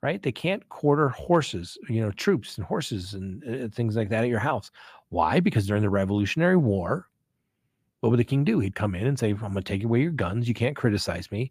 right? They can't quarter horses, you know, troops and horses and things like that at your house. Why? Because during the Revolutionary War, what would the king do? He'd come in and say, I'm gonna take away your guns. You can't criticize me.